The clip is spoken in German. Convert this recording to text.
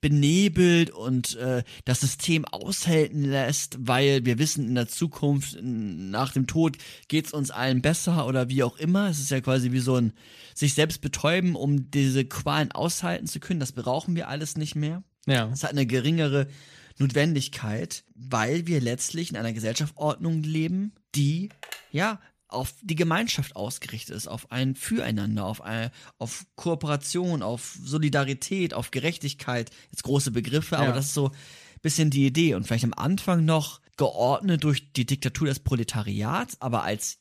benebelt und äh, das System aushalten lässt, weil wir wissen, in der Zukunft nach dem Tod geht es uns allen besser oder wie auch immer. Es ist ja quasi wie so ein sich selbst betäuben, um diese Qualen aushalten zu können. Das brauchen wir alles nicht mehr. Ja. Es hat eine geringere Notwendigkeit, weil wir letztlich in einer Gesellschaftsordnung leben, die, ja, auf die Gemeinschaft ausgerichtet ist, auf ein Füreinander, auf, eine, auf Kooperation, auf Solidarität, auf Gerechtigkeit. Jetzt große Begriffe, aber ja. das ist so ein bisschen die Idee. Und vielleicht am Anfang noch geordnet durch die Diktatur des Proletariats, aber als